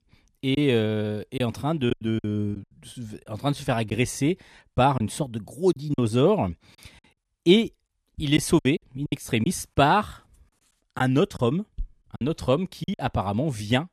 est, euh, est en train de, de, de, de, de, de, de, de, de se faire agresser par une sorte de gros dinosaure. et il est sauvé in extremis par un autre homme un autre homme qui apparemment vient